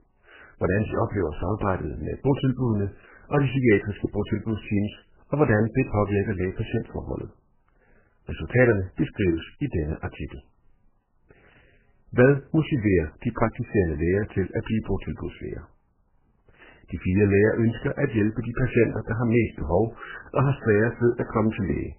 hvordan de oplever samarbejdet med botilbudene og de psykiatriske botilbudsteams, og hvordan det påvirker læge-patientforholdet. Resultaterne beskrives i denne artikel. Hvad motiverer de praktiserende læger til at blive botilbudslæger? De fire læger ønsker at hjælpe de patienter, der har mest behov og har sværest ved at komme til læge.